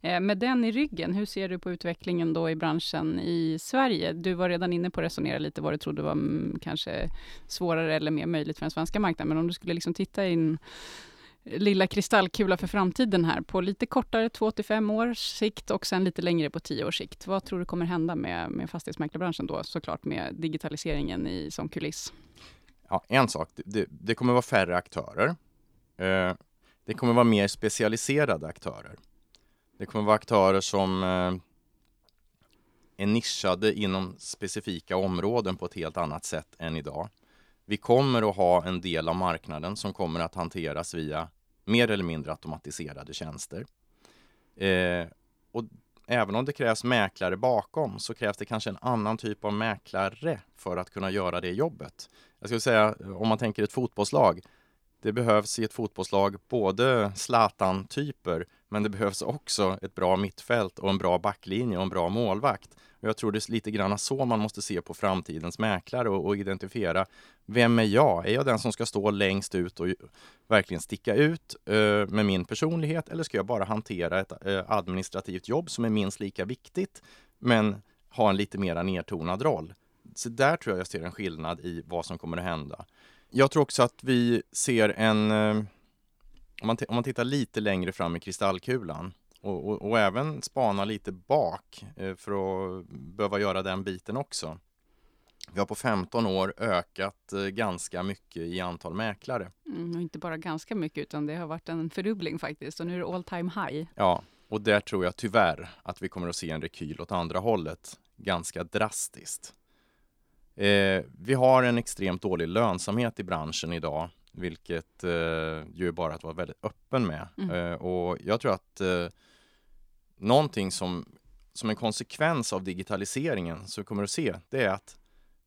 Med den i ryggen, hur ser du på utvecklingen då i branschen i Sverige? Du var redan inne på att resonera lite vad du trodde var m- kanske svårare, eller mer möjligt för den svenska marknaden, men om du skulle liksom titta i en lilla kristallkula för framtiden här, på lite kortare 2-5 års sikt, och sen lite längre på 10 års sikt. Vad tror du kommer hända med, med fastighetsmäklarbranschen då, såklart med digitaliseringen i, som kuliss? Ja, en sak, det, det, det kommer vara färre aktörer. Det kommer vara mer specialiserade aktörer. Det kommer vara aktörer som är nischade inom specifika områden på ett helt annat sätt än idag. Vi kommer att ha en del av marknaden som kommer att hanteras via mer eller mindre automatiserade tjänster. Och även om det krävs mäklare bakom så krävs det kanske en annan typ av mäklare för att kunna göra det jobbet. Jag skulle säga, om man tänker ett fotbollslag, det behövs i ett fotbollslag både slätantyper men det behövs också ett bra mittfält och en bra backlinje och en bra målvakt. Och jag tror det är lite grann så man måste se på framtidens mäklare och identifiera, vem är jag? Är jag den som ska stå längst ut och verkligen sticka ut med min personlighet? Eller ska jag bara hantera ett administrativt jobb som är minst lika viktigt, men ha en lite mer nedtonad roll? Så där tror jag jag ser en skillnad i vad som kommer att hända. Jag tror också att vi ser en... Om man tittar lite längre fram i kristallkulan och, och, och även spana lite bak för att behöva göra den biten också. Vi har på 15 år ökat ganska mycket i antal mäklare. Mm, inte bara ganska mycket, utan det har varit en fördubbling faktiskt. och Nu är det all time high. Ja, och där tror jag tyvärr att vi kommer att se en rekyl åt andra hållet ganska drastiskt. Eh, vi har en extremt dålig lönsamhet i branschen idag vilket eh, ju bara att vara väldigt öppen med. Mm. Eh, och Jag tror att eh, någonting som en som konsekvens av digitaliseringen så kommer du se, det är att